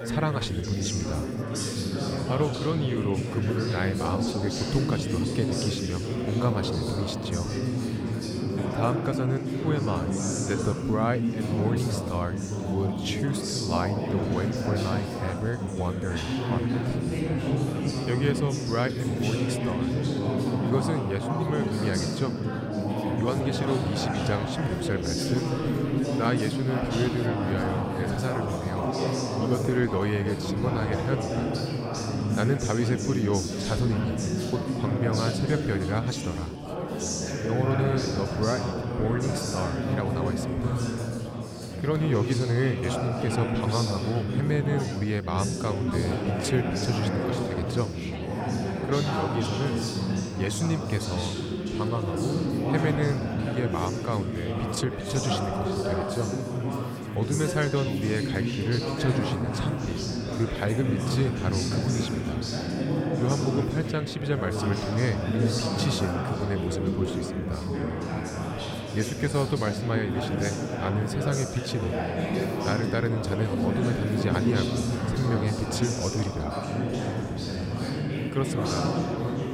사랑하시는 분이십니다. 바로 그런 이유로 그분은 나의 마음 속의 고통까지도 함께 느끼시며 공감하시는 분이시지요. 다음 가사는 Who am I that the bright and morning star would choose to light the way for my ever-wandering heart? 여기에서 bright and morning star. 이것은 예수님을 의미하겠죠? 요한계시록 22장 16절 말씀. 나 예수는 교회들을 위하여 내 사자를 보내어 이것들을 너희에게 증언하게 하였노라. 나는 다윗의 뿌리요, 자손이니 곧 광명한 새벽별이라 하시더라. 영어로는 The Bright Morning Star 이라고 나와 있습니다. 그러니 여기서는 예수님께서 방황하고 헤매는 우리의 마음 가운데 빛을 비춰주시는 것이 되겠죠? 그러니 여기에서는 예수님께서 방황하고 헤메는 우리의 마음 가운데 빛을 비춰주시는 것이 되겠죠. 어둠에 살던 우리의 갈 길을 비춰주시는 찬빛그 밝은 빛이 바로 그분이십니다. 요한복음 8장 12절 말씀을 통해 우리는 빛이신 그분의 모습을 볼수 있습니다. 예수께서도 말씀하여 이르시되 나는 세상의 빛이니 나를 따르는 자는 어둠에 다니지 아니하고 생명의 빛을 얻으리라. 그렇습니다.